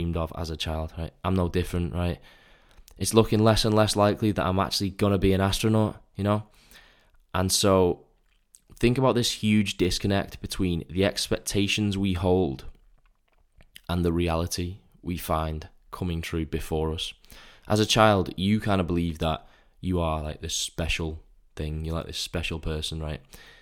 of as a child, right? I'm no different, right? It's looking less and less likely that I'm actually going to be an astronaut, you know? And so think about this huge disconnect between the expectations we hold and the reality we find coming true before us as a child you kind of believe that you are like this special thing you're like this special person right